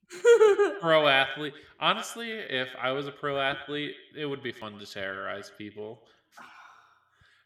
pro athlete. Honestly, if I was a pro athlete, it would be fun to terrorize people.